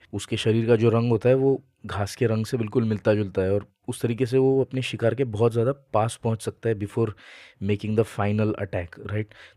उसके शरीर का जो रंग होता है वो घास के रंग से बिल्कुल मिलता जुलता है और उस तरीके से वो अपने शिकार के बहुत ज़्यादा पास पहुँच सकता है before making the final attack right